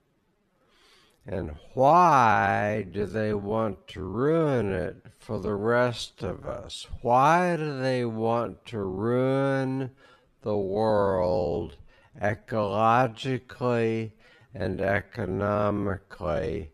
And why do they want to ruin it for the rest of us? Why do they want to ruin the world ecologically and economically